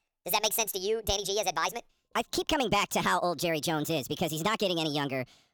Does that make sense to you, Danny G, as advisement? I keep coming back to how old Jerry Jones is because he's not getting any younger.